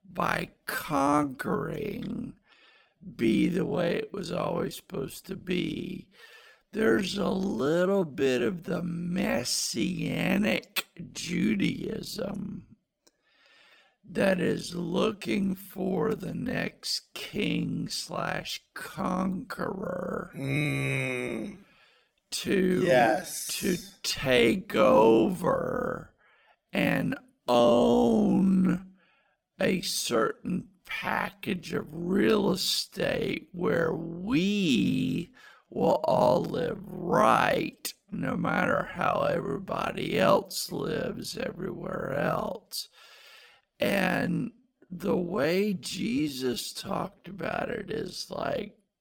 by conquering be the way it was always supposed to be there's a little bit of the messianic judaism that is looking for the next king/conqueror mm, to yes. to take over and own a certain package of real estate where we will all live right no matter how everybody else lives everywhere else and the way Jesus talked about it is like,